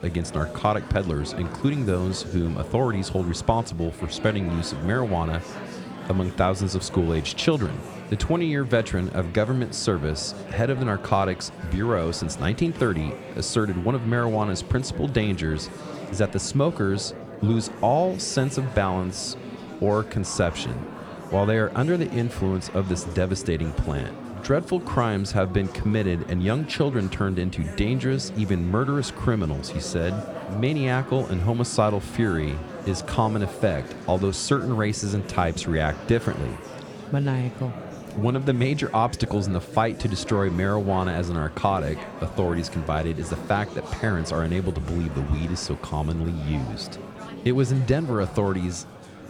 against narcotic peddlers including those whom authorities hold responsible for spreading use of marijuana among thousands of school-aged children the 20-year veteran of government service, head of the Narcotics Bureau since 1930, asserted one of marijuana's principal dangers is that the smokers lose all sense of balance or conception while they are under the influence of this devastating plant. Dreadful crimes have been committed and young children turned into dangerous even murderous criminals, he said. Maniacal and homicidal fury is common effect, although certain races and types react differently. Maniacal one of the major obstacles in the fight to destroy marijuana as a narcotic, authorities confided, is the fact that parents are unable to believe the weed is so commonly used. It was in Denver, authorities